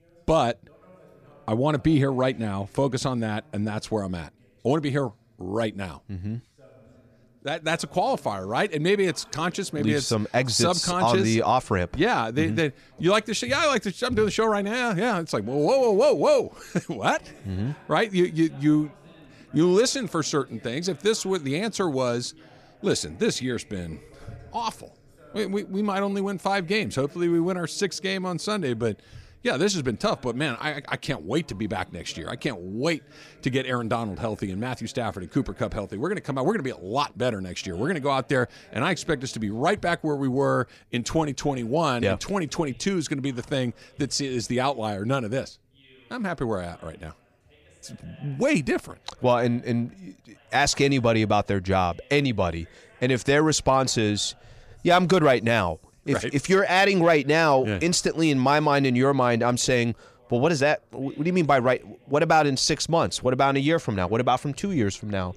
But I want to be here right now, focus on that, and that's where I'm at. I want to be here right now. Mm-hmm. That that's a qualifier, right? And maybe it's conscious, maybe Leave it's some exits subconscious on the off ramp. Yeah, they, mm-hmm. they, you like to show? Yeah, I like the to. I'm doing the show right now. Yeah, it's like whoa, whoa, whoa, whoa, whoa. what? Mm-hmm. Right? You, you you you listen for certain things. If this were, the answer was, listen, this year's been awful. We, we might only win five games. Hopefully, we win our sixth game on Sunday. But yeah, this has been tough. But man, I I can't wait to be back next year. I can't wait to get Aaron Donald healthy and Matthew Stafford and Cooper Cup healthy. We're going to come out. We're going to be a lot better next year. We're going to go out there, and I expect us to be right back where we were in 2021. Yeah. And 2022 is going to be the thing that is the outlier. None of this. I'm happy where I'm at right now. It's way different. Well, and, and ask anybody about their job, anybody. And if their response is, yeah, I'm good right now. If, right. if you're adding right now, yeah. instantly in my mind, in your mind, I'm saying, "Well, what is that? What do you mean by right? What about in six months? What about in a year from now? What about from two years from now?